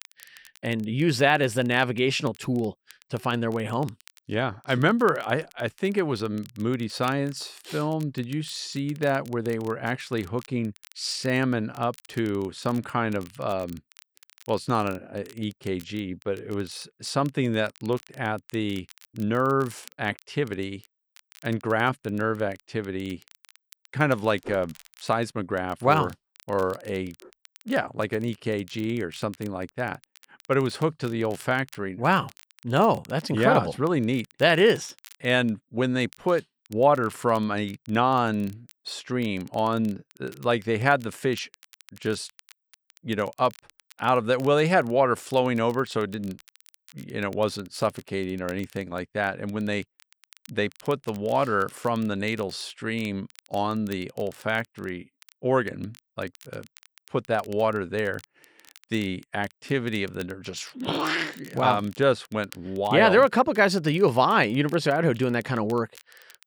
and use that as the navigational tool to find their way home. Yeah, I remember. I, I think it was a Moody Science film. Did you see that where they were actually hooking salmon up to some kind of, um, well, it's not an EKG, but it was something that looked at the nerve activity and graphed the nerve activity, kind of like a seismograph wow. or, or a, yeah, like an EKG or something like that. But it was hooked to the olfactory. Wow no that's incredible yeah, it's really neat that is and when they put water from a non stream on like they had the fish just you know up out of that. well they had water flowing over so it didn't you know it wasn't suffocating or anything like that and when they they put the water from the natal stream on the olfactory organ like uh, put that water there the activity of the nerve just, wow. um, just went wild yeah there were a couple of guys at the u of i university of idaho doing that kind of work